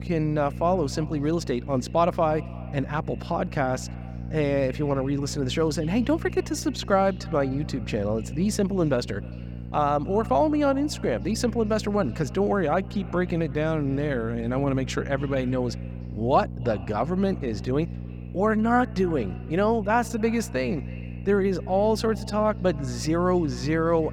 can uh, follow Simply Real Estate on Spotify and Apple Podcasts uh, if you want to re listen to the shows. And hey, don't forget to subscribe to my YouTube channel, it's The Simple Investor. Um, or follow me on Instagram, The Simple Investor One, because don't worry, I keep breaking it down there, and I want to make sure everybody knows what the government is doing or not doing. You know, that's the biggest thing. There is all sorts of talk, but zero, zero